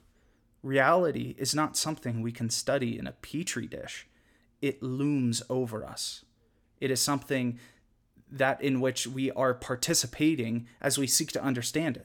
reality is not something we can study in a petri dish it looms over us it is something that in which we are participating as we seek to understand